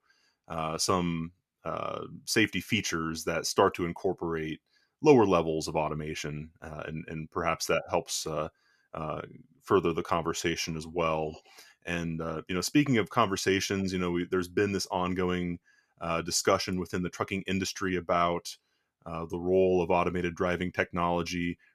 some uh, safety features that start to incorporate lower levels of automation, uh, and, and perhaps that helps uh, uh, further the conversation as well. And uh, you know, speaking of conversations, you know, we, there's been this ongoing. Uh, discussion within the trucking industry about uh, the role of automated driving technology